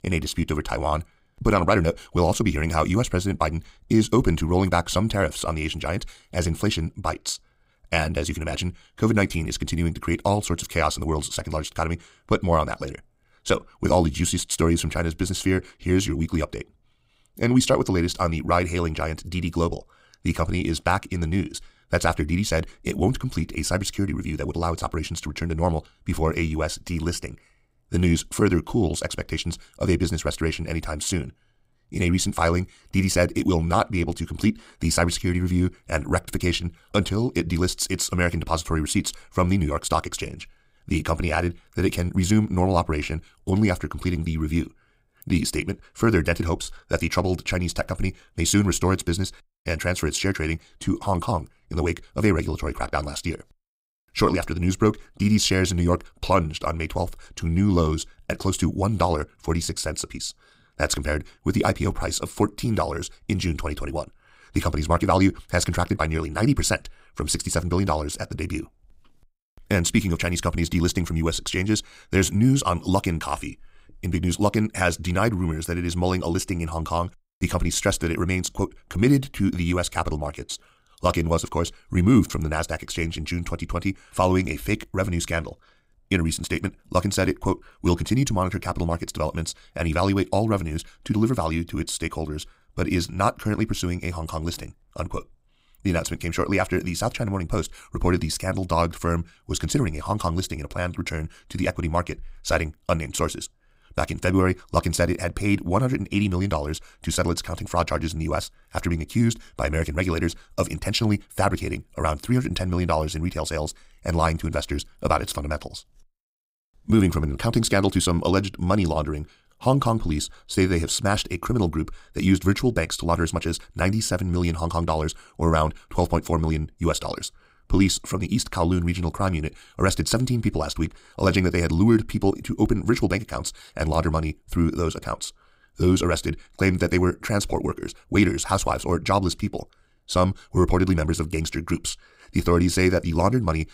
in a dispute over Taiwan. But on a brighter note, we'll also be hearing how U.S. President Biden is open to rolling back some tariffs on the Asian giant as inflation bites. And as you can imagine, COVID-19 is continuing to create all sorts of chaos in the world's second largest economy, but more on that later. So, with all the juiciest stories from China's business sphere, here's your weekly update. And we start with the latest on the ride-hailing giant Didi Global. The company is back in the news. That's after Didi said it won't complete a cybersecurity review that would allow its operations to return to normal before a US delisting. The news further cools expectations of a business restoration anytime soon. In a recent filing, Didi said it will not be able to complete the cybersecurity review and rectification until it delists its American depository receipts from the New York Stock Exchange. The company added that it can resume normal operation only after completing the review. The statement further dented hopes that the troubled Chinese tech company may soon restore its business and transfer its share trading to Hong Kong in the wake of a regulatory crackdown last year. Shortly after the news broke, Didi's shares in New York plunged on May 12th to new lows at close to $1.46 apiece. That's compared with the IPO price of $14 in June 2021. The company's market value has contracted by nearly 90% from $67 billion at the debut. And speaking of Chinese companies delisting from U.S. exchanges, there's news on Luckin Coffee. In big news, Luckin has denied rumors that it is mulling a listing in Hong Kong. The company stressed that it remains, quote, committed to the U.S. capital markets. Luckin was, of course, removed from the Nasdaq exchange in June 2020 following a fake revenue scandal. In a recent statement, Luckin said it, quote, will continue to monitor capital markets developments and evaluate all revenues to deliver value to its stakeholders, but is not currently pursuing a Hong Kong listing, unquote. The announcement came shortly after the South China Morning Post reported the scandal dogged firm was considering a Hong Kong listing in a planned return to the equity market, citing unnamed sources. Back in February, Luckin said it had paid $180 million to settle its counting fraud charges in the US after being accused by American regulators of intentionally fabricating around $310 million in retail sales and lying to investors about its fundamentals. Moving from an accounting scandal to some alleged money laundering, Hong Kong police say they have smashed a criminal group that used virtual banks to launder as much as 97 million Hong Kong dollars or around 12.4 million US dollars. Police from the East Kowloon Regional Crime Unit arrested 17 people last week, alleging that they had lured people to open virtual bank accounts and launder money through those accounts. Those arrested claimed that they were transport workers, waiters, housewives, or jobless people. Some were reportedly members of gangster groups. The authorities say that the laundered money